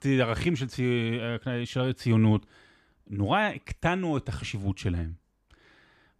ערכים של, צי, קנע, של ציונות, נורא הקטנו את החשיבות שלהם.